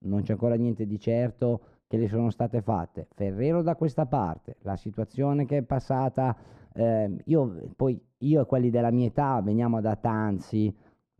non c'è ancora niente di certo che le sono state fatte. Ferrero da questa parte, la situazione che è passata, eh, io, poi io e quelli della mia età veniamo da tanzi